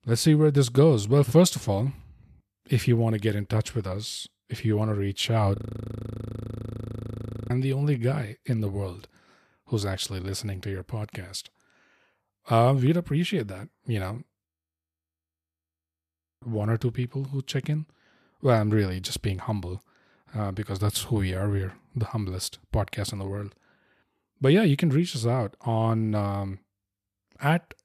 let's see where this goes. Well, first of all, if you want to get in touch with us if you want to reach out i'm the only guy in the world who's actually listening to your podcast uh, we'd appreciate that you know about one or two people who check in well i'm really just being humble uh, because that's who we are we're the humblest podcast in the world but yeah you can reach us out on um, at